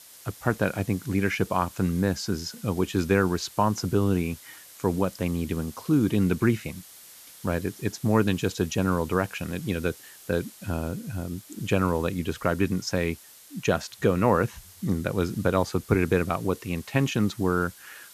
a part that I think leadership often misses, uh, which is their responsibility for what they need to include in the briefing, right? It, it's more than just a general direction. It, you know, that uh, um, general that you described didn't say just go north and that was but also put it a bit about what the intentions were uh,